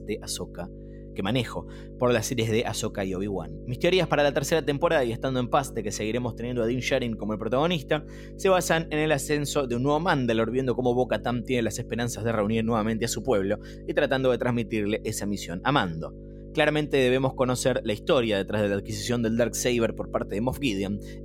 de Ahsoka que manejo, por las series de Ahsoka y Obi Wan. Mis teorías para la tercera temporada y estando en paz de que seguiremos teniendo a Dean Sharing como el protagonista se basan en el ascenso de un nuevo Mandalor viendo cómo Bocatam tiene las esperanzas de reunir nuevamente a su pueblo y tratando de transmitirle esa misión a Mando. Claramente debemos conocer la historia detrás de la adquisición del Dark Saber por parte de Moff Gideon